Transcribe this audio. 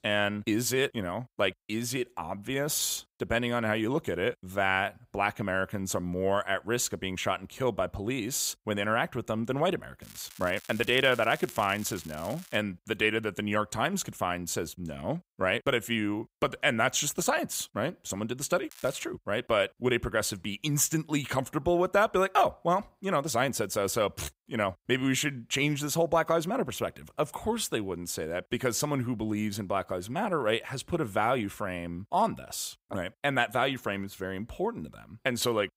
and is it, you know, like is it obvious, depending on how you look at it, that Black Americans are more at risk of being shot and killed by police when they interact with them than White Americans, right? And the data that I could find says no, and the data that the New York Times could find says no, right? But if you, but and that's just the science, right? Someone did the study, that's true, right? But would a progressive be instantly comfortable with that? Be like, oh, well, you know, the science said so, so. You know, maybe we should change this whole Black Lives Matter perspective. Of course, they wouldn't say that because someone who believes in Black Lives Matter, right, has put a value frame on this. Right. And that value frame is very important to them. And so like